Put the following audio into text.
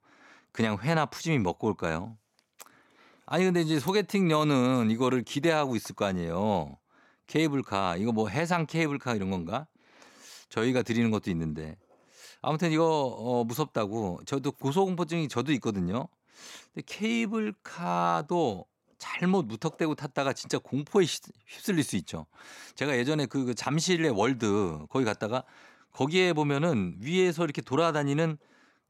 그냥 회나 푸짐이 먹고 올까요? 아니 근데 이제 소개팅녀는 이거를 기대하고 있을 거 아니에요. 케이블카 이거 뭐 해상 케이블카 이런 건가? 저희가 드리는 것도 있는데 아무튼 이거 어, 무섭다고 저도 고소공포증이 저도 있거든요. 근데 케이블카도 잘못 무턱대고 탔다가 진짜 공포에 휩쓸릴 수 있죠. 제가 예전에 그 잠실의 월드 거기 갔다가 거기에 보면은 위에서 이렇게 돌아다니는